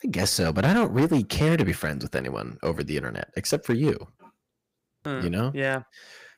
I guess so, but I don't really care to be friends with anyone over the internet except for you. Huh. You know? Yeah.